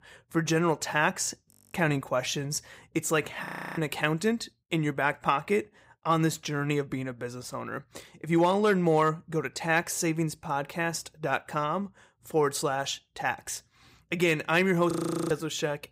for general tax accounting questions. It's like having an accountant in your back pocket on this journey of being a business owner. If you want to learn more, go to taxsavingspodcast.com. Forward slash tax. Again, I'm your host, Jezoshek,